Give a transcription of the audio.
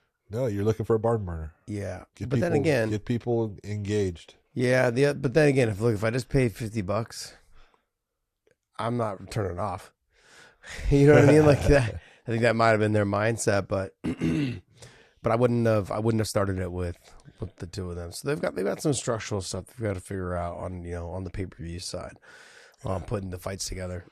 No, you're looking for a barn burner. Yeah, get but people, then again, get people engaged. Yeah, the but then again, if look if I just paid fifty bucks, I'm not turning it off. you know what, what I mean? Like that. I think that might have been their mindset, but but I wouldn't have I wouldn't have started it with with the two of them. So they've got they've got some structural stuff they've got to figure out on you know on the pay per view side. On uh, putting the fights together,